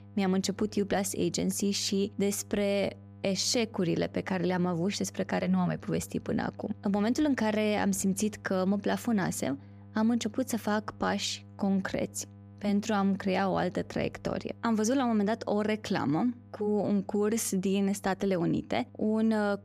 mi-am început Uplus Agency și despre eșecurile pe care le-am avut și despre care nu am mai povestit până acum. În momentul în care am simțit că mă plafonase, am început să fac pași concreți. Pentru a-mi crea o altă traiectorie. Am văzut la un moment dat o reclamă cu un curs din Statele Unite, un